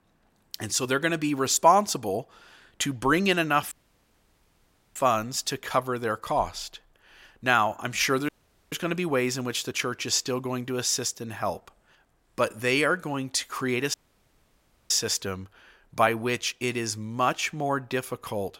And so they're gonna be responsible to bring in enough funds to cover their cost. Now, I'm sure there's gonna be ways in which the church is still going to assist and help, but they are going to create a system by which it is much more difficult